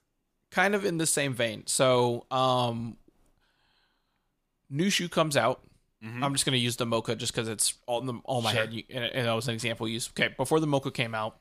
kind of in the same vein. So um, new shoe comes out. Mm-hmm. I'm just going to use the Mocha just because it's all in the, all my sure. head, and you know, that was an example use. Okay, before the Mocha came out,